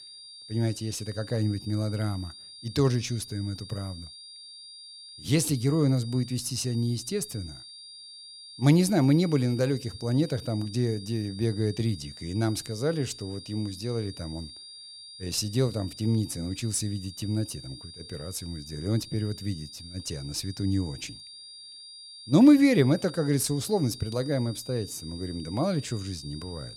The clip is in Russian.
понимаете, если это какая-нибудь мелодрама, и тоже чувствуем эту правду. Если герой у нас будет вести себя неестественно, мы не знаем, мы не были на далеких планетах, там, где, где бегает Ридик, и нам сказали, что вот ему сделали там, он сидел там в темнице, научился видеть темноте, там какую-то операцию ему сделали, он теперь вот видит в темноте, а на свету не очень. Но мы верим, это, как говорится, условность, предлагаемые обстоятельства. Мы говорим, да мало ли что в жизни не